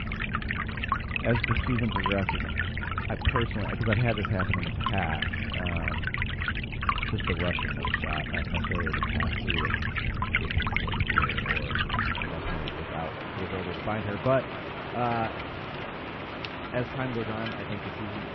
as the season progresses, I personally, cause I've had this happen in the past. Um, just the rushing of the shot, not necessarily the pass through that didn't kill the deer or left me without the ability to find her. But, uh, as time goes on, I think the season